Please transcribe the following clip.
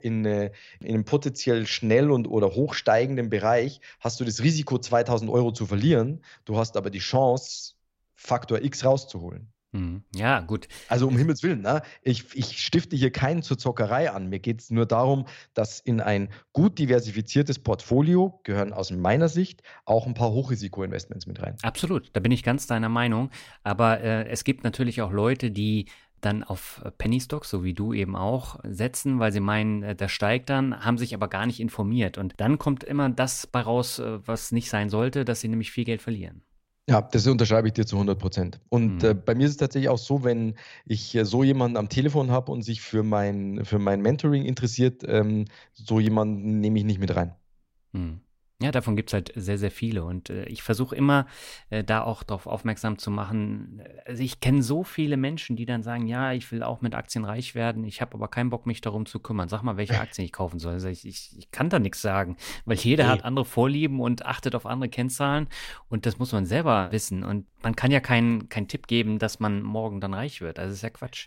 in, in einem potenziell schnell und oder hoch steigenden Bereich hast du das Risiko 2000 Euro zu verlieren. Du hast aber die Chance Faktor X rauszuholen. Ja, gut. Also um Himmels Willen, ne? ich, ich stifte hier keinen zur Zockerei an. Mir geht es nur darum, dass in ein gut diversifiziertes Portfolio gehören aus meiner Sicht auch ein paar Hochrisikoinvestments mit rein. Absolut, da bin ich ganz deiner Meinung. Aber äh, es gibt natürlich auch Leute, die dann auf penny Stocks, so wie du eben auch, setzen, weil sie meinen, das steigt dann, haben sich aber gar nicht informiert. Und dann kommt immer das bei raus, was nicht sein sollte, dass sie nämlich viel Geld verlieren. Ja, das unterschreibe ich dir zu 100 Prozent. Und mhm. äh, bei mir ist es tatsächlich auch so, wenn ich äh, so jemanden am Telefon habe und sich für mein, für mein Mentoring interessiert, ähm, so jemanden nehme ich nicht mit rein. Mhm. Ja, davon gibt es halt sehr, sehr viele. Und äh, ich versuche immer, äh, da auch darauf aufmerksam zu machen. Also ich kenne so viele Menschen, die dann sagen, ja, ich will auch mit Aktien reich werden, ich habe aber keinen Bock, mich darum zu kümmern. Sag mal, welche Aktien ich kaufen soll. Also ich, ich, ich kann da nichts sagen, weil jeder hey. hat andere Vorlieben und achtet auf andere Kennzahlen. Und das muss man selber wissen. Und man kann ja keinen kein Tipp geben, dass man morgen dann reich wird. Also das ist ja Quatsch.